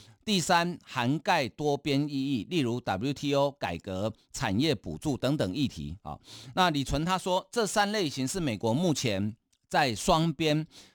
第三，涵盖多边意义，例如 WTO 改革、产业补助等等议题啊。那李纯他说，这三类型是美国目前在双边